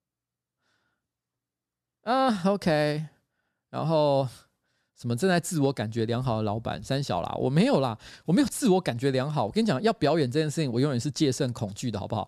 啊、uh,，OK，然后什么正在自我感觉良好的老板三小啦，我没有啦，我没有自我感觉良好。我跟你讲，要表演这件事情，我永远是戒慎恐惧的，好不好